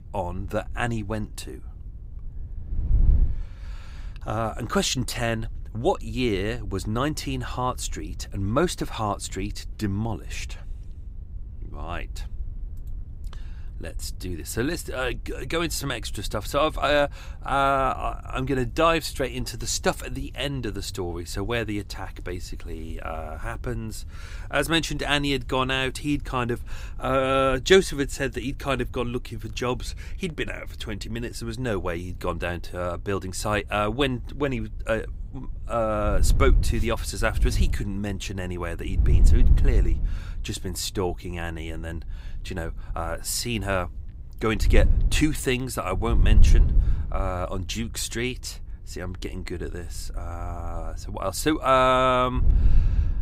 on that Annie went to? Uh, and question ten. What year was 19 Hart Street and most of Hart Street demolished? Right. Let's do this. So let's uh, go into some extra stuff. So I've, uh, uh, I'm going to dive straight into the stuff at the end of the story. So where the attack basically uh, happens. As mentioned, Annie had gone out. He'd kind of uh, Joseph had said that he'd kind of gone looking for jobs. He'd been out for twenty minutes. There was no way he'd gone down to a building site uh, when when he. Uh, uh spoke to the officers afterwards. He couldn't mention anywhere that he'd been, so he'd clearly just been stalking Annie and then, you know, uh seen her going to get two things that I won't mention uh on Duke Street. See I'm getting good at this. Uh so what else? So um